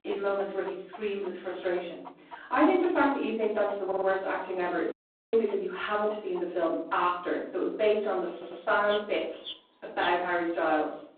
in moments where he screamed with frustration i think the fact that you think that's the worst acting ever is probably because you haven't seen the film after that was based on the fanfic about harry styles